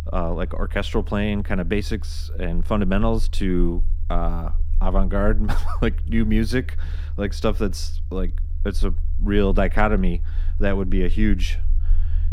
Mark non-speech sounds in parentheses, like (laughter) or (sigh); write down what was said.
uh, like orchestral playing, kind of basics and fundamentals to uh, avant garde, (laughs) like new music, like stuff that's like it's a real dichotomy that would be a huge